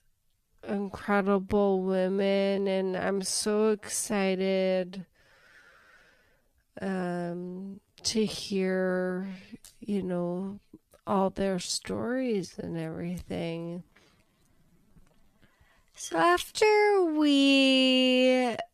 incredible women and I'm so excited um to hear, you know, all their stories and everything. So after we